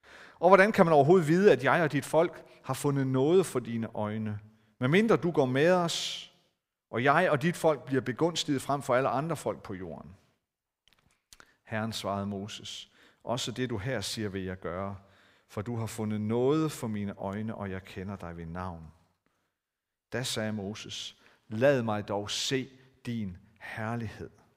Og hvordan kan man overhovedet vide, at jeg og dit folk har fundet noget for dine øjne? Men mindre du går med os, og jeg og dit folk bliver begunstiget frem for alle andre folk på jorden. Herren svarede Moses, også det du her siger vil jeg gøre, for du har fundet noget for mine øjne, og jeg kender dig ved navn. Da sagde Moses, lad mig dog se din herlighed.